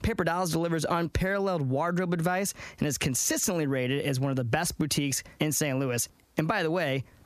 paper dolls delivers unparalleled wardrobe advice and is consistently rated as one of the best boutiques in st louis and by the way